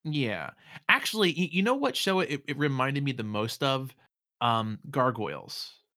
Yeah. Actually, you know what show it it reminded me the most of? Um Gargoyles.